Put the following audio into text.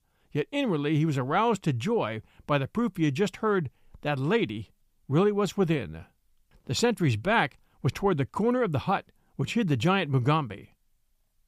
yet inwardly he was aroused to joy by the proof he had just heard that Lady really was within. The sentry's back was toward the corner of the hut which hid the giant Mugambi.